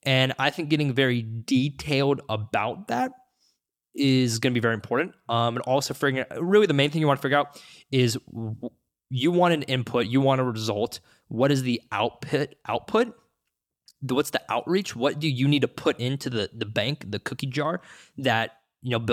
and i think getting very detailed about that is going to be very important um, and also figure, really the main thing you want to figure out is you want an input you want a result what is the output output What's the outreach? What do you need to put into the, the bank, the cookie jar that you know